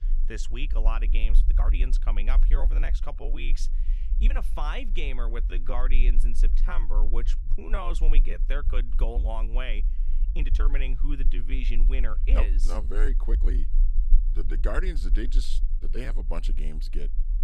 this week. A lot of games with the Guardians coming up here over the next couple weeks. Even a five gamer with the Guardians in September, which who knows when we get there, could go a long way in determining who the division winner is. Now, now very quickly, did the Guardians? Did they just? Did they have a bunch of games get?